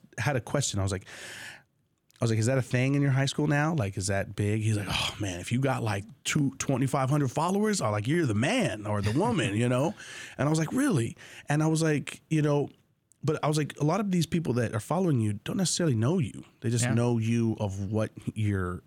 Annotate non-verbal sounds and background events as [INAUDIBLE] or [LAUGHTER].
had a question." I was like. I was like, is that a thing in your high school now? Like, is that big? He's like, oh man, if you got like 2, 2,500 followers, i like, you're the man or the woman, [LAUGHS] you know? And I was like, really? And I was like, you know, but I was like, a lot of these people that are following you don't necessarily know you. They just yeah. know you of what you're,